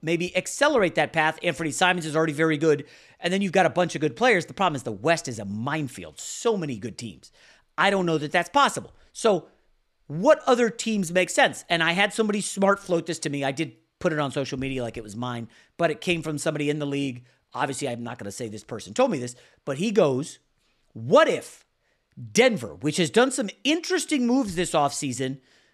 maybe accelerate that path? Anthony Simons is already very good. And then you've got a bunch of good players. The problem is the West is a minefield. So many good teams. I don't know that that's possible. So what other teams make sense? And I had somebody smart float this to me. I did put it on social media like it was mine. But it came from somebody in the league, obviously i'm not going to say this person told me this but he goes what if denver which has done some interesting moves this offseason